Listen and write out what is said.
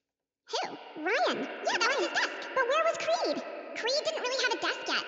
Who? Ryan. Yeah, that Ryan. was his desk. But where was Creed? Creed didn't really have a desk yet.